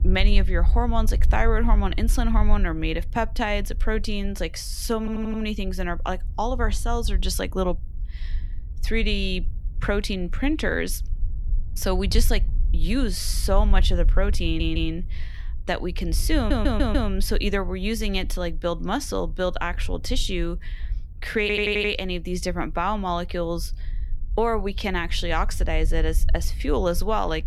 many of your hormones like thyroid hormone insulin hormone are made of peptides proteins like so many things in our like all of our cells are just like little 3d protein printers so we just like use so much of the protein that we consume so either we're using it to like build muscle build actual tissue Create any of these different biomolecules, or we can actually oxidize it as, as fuel as well.